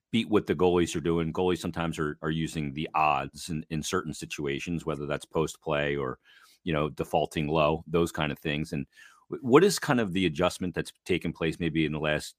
beat what the goalies are doing. Goalies sometimes are, are using the odds in, in certain situations, whether that's post play or you know defaulting low, those kind of things. And what is kind of the adjustment that's taken place, maybe in the last